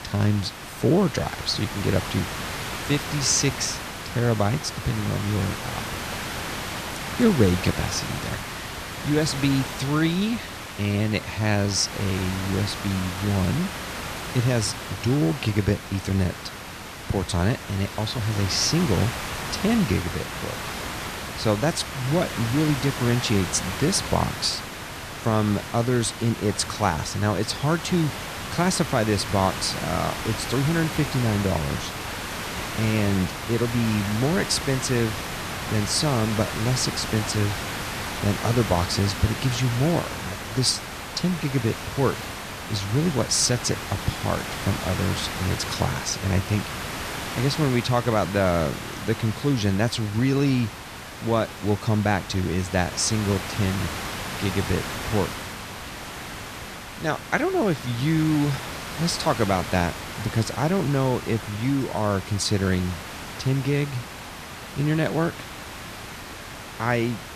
times four drives, so you can get up to fifty-six terabytes, depending on your um, your RAID capacity. There, USB three, and it has a USB one. It has dual gigabit Ethernet ports on it and it also has a single 10 gigabit port. So that's what really differentiates this box from others in its class. And now it's hard to classify this box. Uh it's $359 and it'll be more expensive than some but less expensive than other boxes, but it gives you more. This 10 gigabit port is really what sets it apart from others in its class. And I think I guess when we talk about the the conclusion that's really what we'll come back to is that single 10 gigabit port. Now, I don't know if you let's talk about that because I don't know if you are considering 10 gig in your network. I